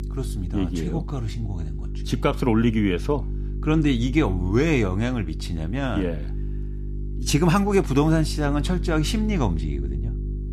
그렇습니다 얘기예요. 최고가로 신고가 된 거죠 집값을 올리기 위해서 그런데 이게 왜 영향을 미치냐면 예. 지금 한국의 부동산 시장은 철저하게 심리가 움직이거든요